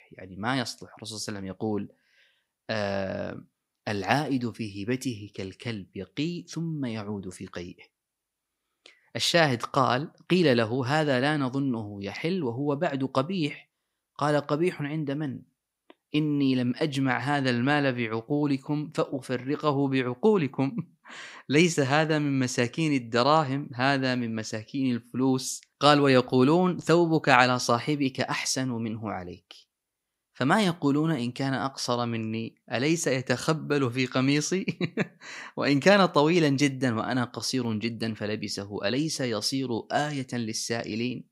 يعني ما يصلح الرسول صلى الله عليه وسلم يقول آه العائد في هبته كالكلب يقي ثم يعود في قيئه الشاهد قال قيل له هذا لا نظنه يحل وهو بعد قبيح قال قبيح عند من؟ اني لم اجمع هذا المال بعقولكم فافرقه بعقولكم، ليس هذا من مساكين الدراهم، هذا من مساكين الفلوس، قال ويقولون ثوبك على صاحبك احسن منه عليك، فما يقولون ان كان اقصر مني اليس يتخبل في قميصي؟ وان كان طويلا جدا وانا قصير جدا فلبسه، اليس يصير ايه للسائلين؟